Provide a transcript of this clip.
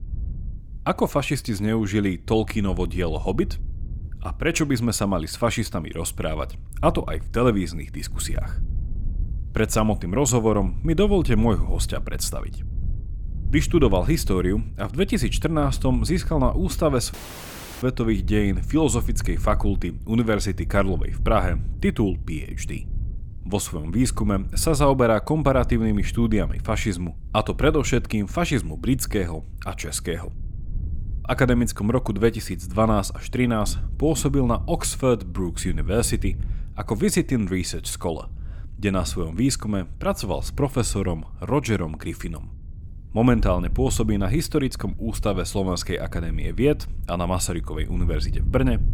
Ako fašisti zneužili toľký dielo Hobbit? A prečo by sme sa mali s fašistami rozprávať, a to aj v televíznych diskusiách? Pred samotným rozhovorom mi dovolte môjho hostia predstaviť. Vyštudoval históriu a v 2014 získal na Ústave svetových dejín filozofickej fakulty Univerzity Karlovej v Prahe titul PhD. Vo svojom výskume sa zaoberá komparatívnymi štúdiami fašizmu, a to predovšetkým fašizmu britského a českého. V akademickom roku 2012 až 2013 pôsobil na Oxford Brooks University ako Visiting Research Scholar, kde na svojom výskume pracoval s profesorom Rogerom Griffinom. Momentálne pôsobí na Historickom ústave Slovenskej akadémie vied a na Masarykovej univerzite v Brne,